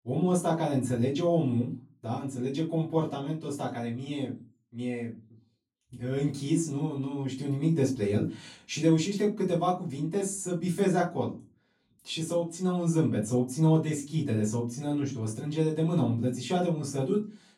Omul ăsta care înțelege omul, da, înțelege comportamentul ăsta care mi-e, mie închis, nu, nu știu nimic despre el, și reușește cu câteva cuvinte să bifeze acolo și să obțină un zâmbet, să obțină o deschidere, să obțină, nu știu, o strângere de mână, o îmbrățișare, un sărut